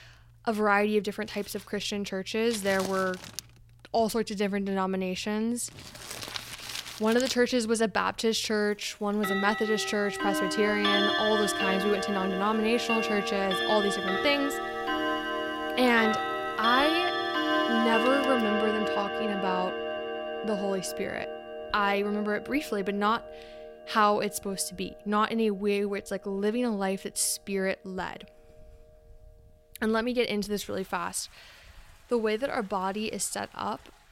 a variety of different types of Christian churches. There were all sorts of different denominations. One of the churches was a Baptist church, one was a Methodist church, Presbyterian, all those kinds. We went to non denominational churches, all these different things. And I never remember them talking about the Holy Spirit. I remember it briefly, but not. How it's supposed to be, not in a way where it's like living a life that's spirit led. And let me get into this really fast. The way that our body is set up